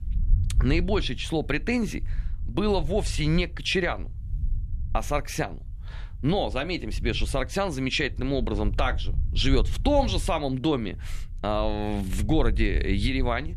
Наибольшее число претензий было вовсе не к Кочеряну, а к Сарксяну. Но заметим себе, что Сарксян замечательным образом также живет в том же самом доме, в городе Ереване,